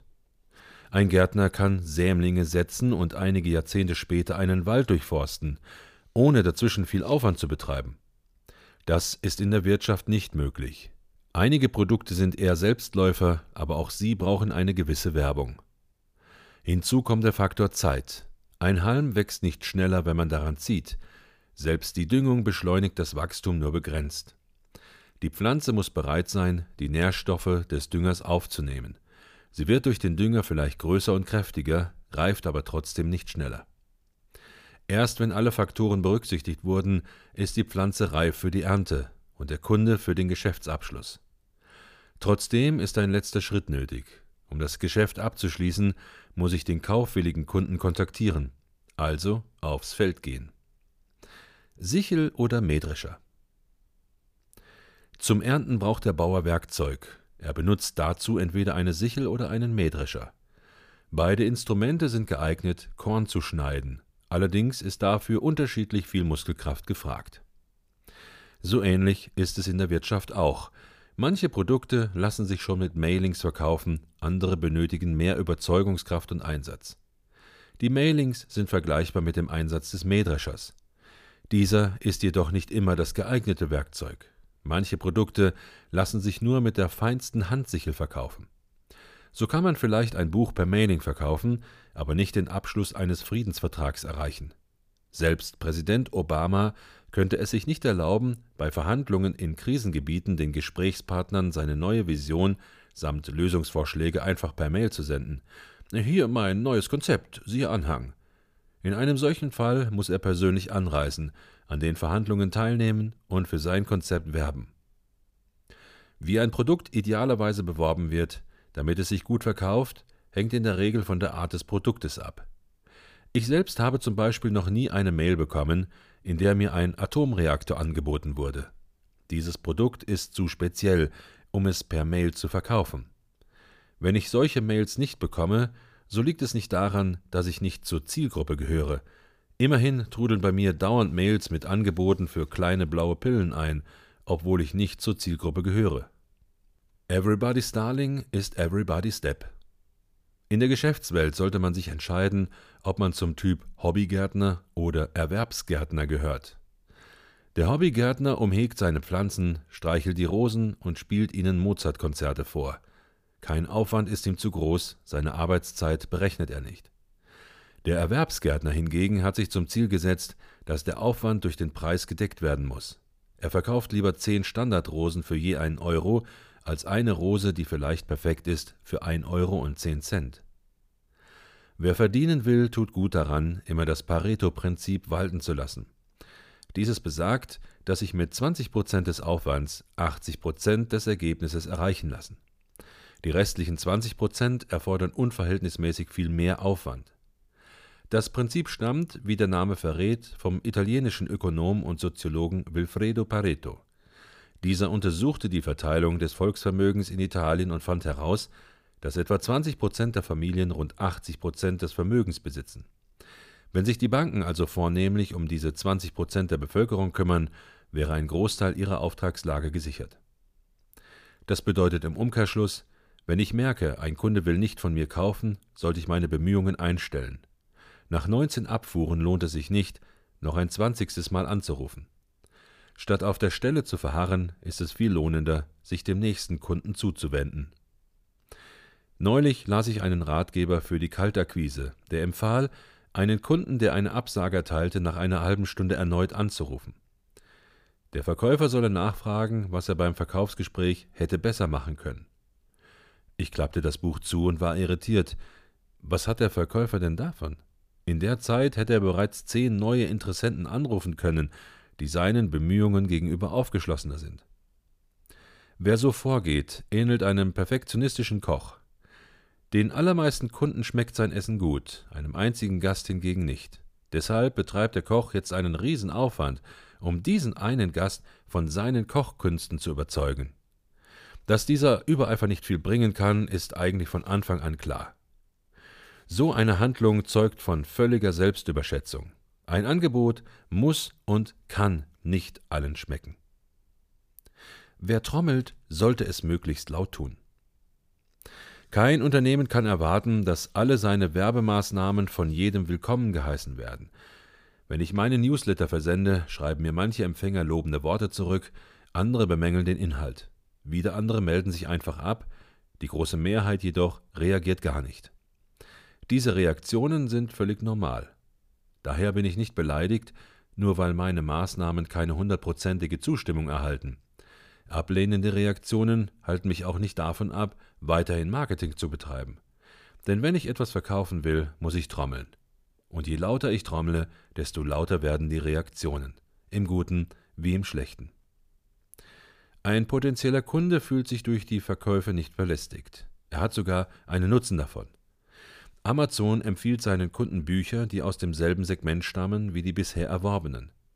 Ein Gärtner kann Sämlinge setzen und einige Jahrzehnte später einen Wald durchforsten, ohne dazwischen viel Aufwand zu betreiben. Das ist in der Wirtschaft nicht möglich. Einige Produkte sind eher Selbstläufer, aber auch sie brauchen eine gewisse Werbung. Hinzu kommt der Faktor Zeit. Ein Halm wächst nicht schneller, wenn man daran zieht. Selbst die Düngung beschleunigt das Wachstum nur begrenzt. Die Pflanze muss bereit sein, die Nährstoffe des Düngers aufzunehmen. Sie wird durch den Dünger vielleicht größer und kräftiger, reift aber trotzdem nicht schneller. Erst wenn alle Faktoren berücksichtigt wurden, ist die Pflanze reif für die Ernte und der Kunde für den Geschäftsabschluss. Trotzdem ist ein letzter Schritt nötig. Um das Geschäft abzuschließen, muss ich den kaufwilligen Kunden kontaktieren, also aufs Feld gehen. Sichel oder Mähdrescher. Zum Ernten braucht der Bauer Werkzeug. Er benutzt dazu entweder eine Sichel oder einen Mähdrescher. Beide Instrumente sind geeignet, Korn zu schneiden, allerdings ist dafür unterschiedlich viel Muskelkraft gefragt. So ähnlich ist es in der Wirtschaft auch. Manche Produkte lassen sich schon mit Mailings verkaufen, andere benötigen mehr Überzeugungskraft und Einsatz. Die Mailings sind vergleichbar mit dem Einsatz des Mähdreschers. Dieser ist jedoch nicht immer das geeignete Werkzeug. Manche Produkte lassen sich nur mit der feinsten Handsichel verkaufen. So kann man vielleicht ein Buch per Mailing verkaufen, aber nicht den Abschluss eines Friedensvertrags erreichen. Selbst Präsident Obama könnte es sich nicht erlauben, bei Verhandlungen in Krisengebieten den Gesprächspartnern seine neue Vision samt Lösungsvorschläge einfach per Mail zu senden. Hier mein neues Konzept, siehe Anhang. In einem solchen Fall muss er persönlich anreisen an den Verhandlungen teilnehmen und für sein Konzept werben. Wie ein Produkt idealerweise beworben wird, damit es sich gut verkauft, hängt in der Regel von der Art des Produktes ab. Ich selbst habe zum Beispiel noch nie eine Mail bekommen, in der mir ein Atomreaktor angeboten wurde. Dieses Produkt ist zu speziell, um es per Mail zu verkaufen. Wenn ich solche Mails nicht bekomme, so liegt es nicht daran, dass ich nicht zur Zielgruppe gehöre, Immerhin trudeln bei mir dauernd Mails mit Angeboten für kleine blaue Pillen ein, obwohl ich nicht zur Zielgruppe gehöre. Everybody Starling ist Everybody's Step. In der Geschäftswelt sollte man sich entscheiden, ob man zum Typ Hobbygärtner oder Erwerbsgärtner gehört. Der Hobbygärtner umhegt seine Pflanzen, streichelt die Rosen und spielt ihnen Mozartkonzerte vor. Kein Aufwand ist ihm zu groß, seine Arbeitszeit berechnet er nicht. Der Erwerbsgärtner hingegen hat sich zum Ziel gesetzt, dass der Aufwand durch den Preis gedeckt werden muss. Er verkauft lieber zehn Standardrosen für je einen Euro, als eine Rose, die vielleicht perfekt ist, für 1 Euro und 10 Cent. Wer verdienen will, tut gut daran, immer das Pareto-Prinzip walten zu lassen. Dieses besagt, dass sich mit 20% des Aufwands 80% des Ergebnisses erreichen lassen. Die restlichen 20% erfordern unverhältnismäßig viel mehr Aufwand. Das Prinzip stammt, wie der Name verrät, vom italienischen Ökonom und Soziologen Wilfredo Pareto. Dieser untersuchte die Verteilung des Volksvermögens in Italien und fand heraus, dass etwa 20% der Familien rund 80% des Vermögens besitzen. Wenn sich die Banken also vornehmlich um diese 20% der Bevölkerung kümmern, wäre ein Großteil ihrer Auftragslage gesichert. Das bedeutet im Umkehrschluss, wenn ich merke, ein Kunde will nicht von mir kaufen, sollte ich meine Bemühungen einstellen. Nach 19 Abfuhren lohnt es sich nicht, noch ein zwanzigstes Mal anzurufen. Statt auf der Stelle zu verharren, ist es viel lohnender, sich dem nächsten Kunden zuzuwenden. Neulich las ich einen Ratgeber für die Kalterquise, der empfahl, einen Kunden, der eine Absage erteilte, nach einer halben Stunde erneut anzurufen. Der Verkäufer solle nachfragen, was er beim Verkaufsgespräch hätte besser machen können. Ich klappte das Buch zu und war irritiert. Was hat der Verkäufer denn davon? In der Zeit hätte er bereits zehn neue Interessenten anrufen können, die seinen Bemühungen gegenüber aufgeschlossener sind. Wer so vorgeht, ähnelt einem perfektionistischen Koch. Den allermeisten Kunden schmeckt sein Essen gut, einem einzigen Gast hingegen nicht. Deshalb betreibt der Koch jetzt einen Riesenaufwand, um diesen einen Gast von seinen Kochkünsten zu überzeugen. Dass dieser übereifer nicht viel bringen kann, ist eigentlich von Anfang an klar. So eine Handlung zeugt von völliger Selbstüberschätzung. Ein Angebot muss und kann nicht allen schmecken. Wer trommelt, sollte es möglichst laut tun. Kein Unternehmen kann erwarten, dass alle seine Werbemaßnahmen von jedem willkommen geheißen werden. Wenn ich meine Newsletter versende, schreiben mir manche Empfänger lobende Worte zurück, andere bemängeln den Inhalt. Wieder andere melden sich einfach ab, die große Mehrheit jedoch reagiert gar nicht. Diese Reaktionen sind völlig normal. Daher bin ich nicht beleidigt, nur weil meine Maßnahmen keine hundertprozentige Zustimmung erhalten. Ablehnende Reaktionen halten mich auch nicht davon ab, weiterhin Marketing zu betreiben. Denn wenn ich etwas verkaufen will, muss ich trommeln. Und je lauter ich trommle, desto lauter werden die Reaktionen. Im Guten wie im Schlechten. Ein potenzieller Kunde fühlt sich durch die Verkäufe nicht belästigt. Er hat sogar einen Nutzen davon. Amazon empfiehlt seinen Kunden Bücher, die aus demselben Segment stammen wie die bisher erworbenen.